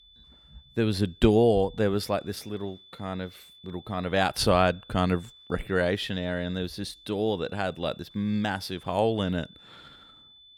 there was a door there was like this little kind of little kind of outside kind of recreation area and there was this door that had like this massive hole in it